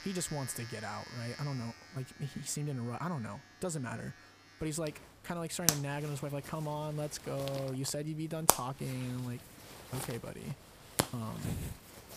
he just wants to get out. Right. I don't know. Like he seemed in a rut. I don't know. doesn't matter. But he's like, kind of like starting to nag on his wife. Like, come on, let's go. You said you'd be done talking and I'm like, okay, buddy. Um,